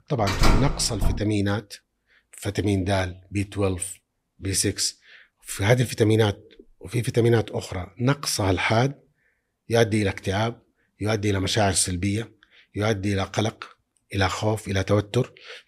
طبعا نقص الفيتامينات فيتامين د بي 12 بي 6 في هذه الفيتامينات وفي فيتامينات اخرى نقصها الحاد يؤدي الى اكتئاب يؤدي الى مشاعر سلبيه يؤدي الى قلق الى خوف الى توتر